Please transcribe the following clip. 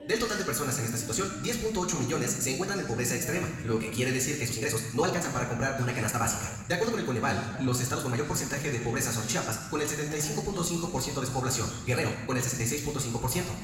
Del total de personas en esta situación, 10.8 millones se encuentran en pobreza extrema, lo que quiere decir que sus ingresos no alcanzan para comprar una canasta básica. De acuerdo con el Coneval, los estados con mayor porcentaje de pobreza son Chiapas, con el 75.5% de su población, Guerrero, con el